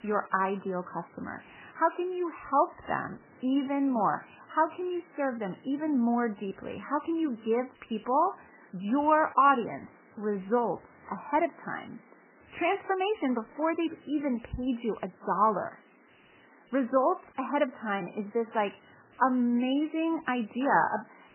your ideal customer how can you help them even more how can you serve them even more deeply how can you give people your audience results ahead of time transformation before they've even paid you a dollar results ahead of time is this like amazing idea of